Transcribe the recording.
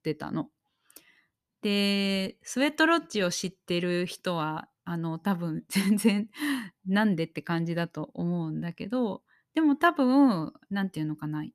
てたの。でスウェットロッジを知ってる人はあの多分全然なんでって感じだと思うんだけどでも多分なんていうのかな